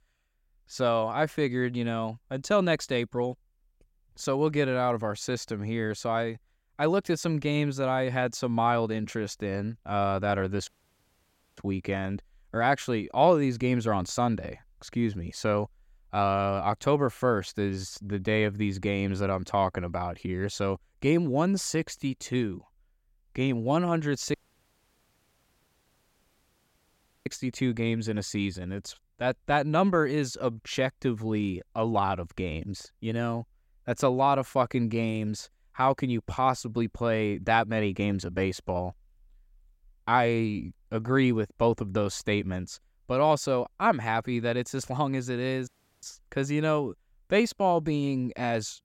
so i figured you know until next april so we'll get it out of our system here so i i looked at some games that i had some mild interest in uh, that are this weekend or actually all of these games are on sunday excuse me so uh, october 1st is the day of these games that i'm talking about here so game 162 game 162 games in a season. It's that that number is objectively a lot of games, you know? That's a lot of fucking games. How can you possibly play that many games of baseball? I agree with both of those statements, but also I'm happy that it's as long as it is cuz you know, baseball being as